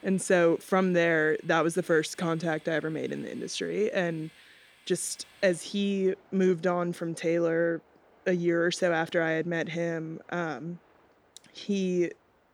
And so from there, that was the first contact I ever made in the industry. And just as he moved on from Taylor, a year or so after I had met him, um, he